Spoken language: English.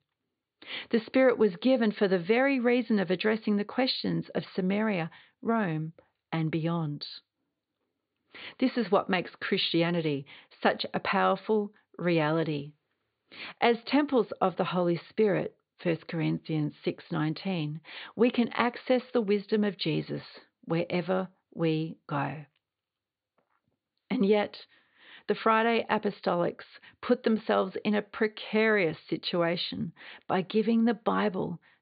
The Spirit was given for the very reason of addressing the questions of Samaria, Rome, and beyond. This is what makes Christianity such a powerful reality. As temples of the Holy Spirit, 1 Corinthians 6:19, we can access the wisdom of Jesus wherever we go. And yet, the Friday Apostolics put themselves in a precarious situation by giving the Bible